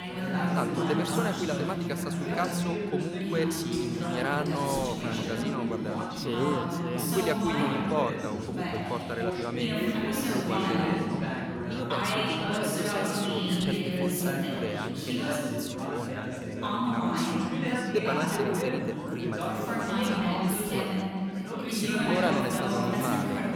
tanto le persone a cui la tematica sta sul cazzo comunque si indigneranno faranno casino, non guarderanno più il programma sì, sì. quelli a cui non importa o comunque importa relativamente lo guarderanno e io penso che in un certo senso certe forzature anche nella finzione, anche nella narrazione debbano essere inserite prima di normalizzare perché se finora okay. non è stato normale e